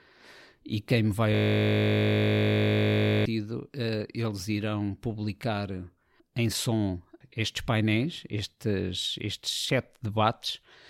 e quem me vai assistido, uh, eles irão publicar em som estes painéis, estes, estes sete debates,